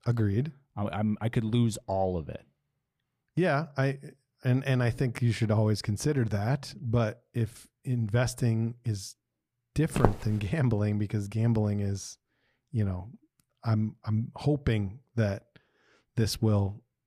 agreed i, I'm, I could lose all of it yeah I, and, and i think you should always consider that but if investing is different than gambling because gambling is you know i'm, I'm hoping that this will